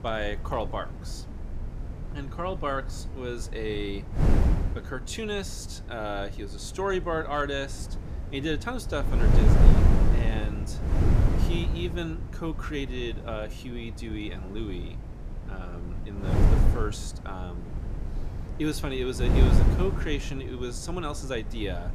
by Carl Barks, and Carl Barks was a, a cartoonist. Uh, he was a storyboard artist. And he did a ton of stuff under Disney and. He even co created uh, Huey, Dewey, and Louie um, in the, the first. Um, it was funny. It was a, a co creation. It was someone else's idea,